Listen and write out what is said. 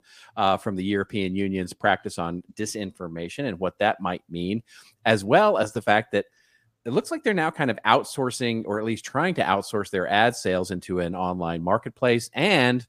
uh, from the European Union's practice on disinformation and what that might mean, as well as the fact that it looks like they're now kind of outsourcing or at least trying to outsource their ad sales into an online marketplace and